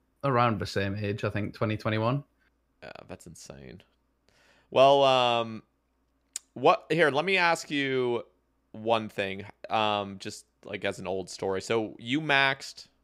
around the same age, I think 2021. Yeah, that's insane. Well, um, what here? Let me ask you one thing, um, just like as an old story. So you maxed